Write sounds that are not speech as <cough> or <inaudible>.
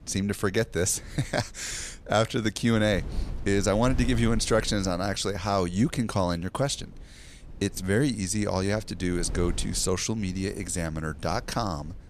seem to forget this <laughs> after the q&a is i wanted to give you instructions on actually how you can call in your question it's very easy all you have to do is go to socialmediaexaminer.com